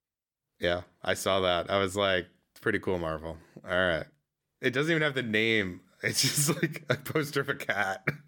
yeah i saw that i was like it's pretty cool marvel all right it doesn't even have the name it's just like a poster of a cat.